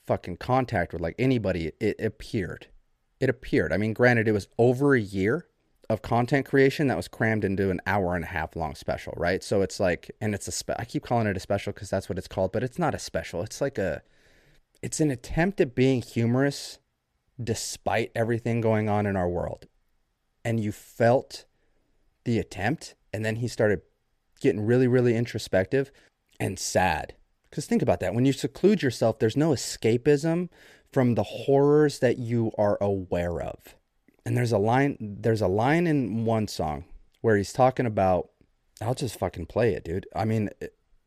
fucking contact with like anybody. It appeared. It appeared. I mean, granted, it was over a year. Of content creation that was crammed into an hour and a half long special, right? So it's like, and it's a, spe- I keep calling it a special because that's what it's called, but it's not a special. It's like a, it's an attempt at being humorous despite everything going on in our world. And you felt the attempt. And then he started getting really, really introspective and sad. Cause think about that. When you seclude yourself, there's no escapism from the horrors that you are aware of and there's a, line, there's a line in one song where he's talking about i'll just fucking play it dude i mean